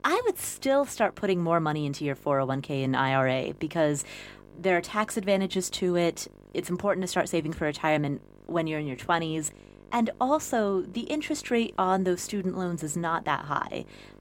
I would still start putting more money into your 401k and IRA because there are tax advantages to it. It's important to start saving for retirement when you're in your 20s. And also, the interest rate on those student loans is not that high.